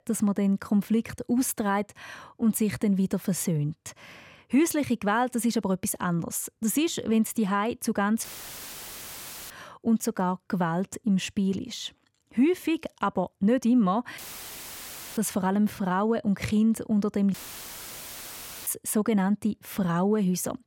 dass man den Konflikt austreibt und sich dann wieder versöhnt. Häusliche Gewalt, das ist aber etwas anderes. Das ist, wenn es die Hei zu ganz und sogar Gewalt im Spiel ist. Häufig, aber nicht immer, dass vor allem Frauen und Kinder unter dem leiden. es sogenannte Frauenhäuser.